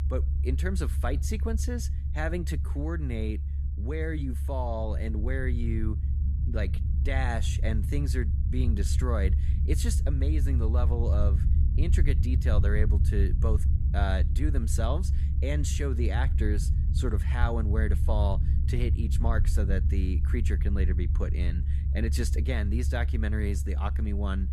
but in terms of fight sequences, having to coordinate where you fall and where you like dash and things are being destroyed, it's just amazing the level of intricate detail they're able to both uh do themselves and show the actors sort of how and where to fall to hit each mark so that the creature can later be put in and it's just again these documentaries the Akemi one